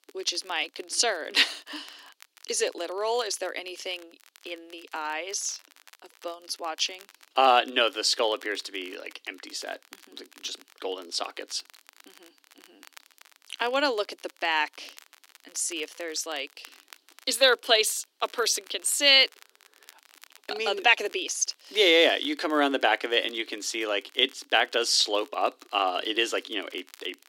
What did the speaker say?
which is my concern. is it literal? Is there anything in the eyes of bones watching? Uh, no. The skull appears to be like empty set, mm-hmm, it's, like, mm-hmm. just golden sockets. Mm-hmm, mm-hmm. I want to look at the back. And see if there's like Is there a place a person can sit? I mean, uh, on the back of the beast. Yeah, yeah, yeah. You come around the back of it and you can see like its back does slope up. Uh mm-hmm. it is like, you know, a, a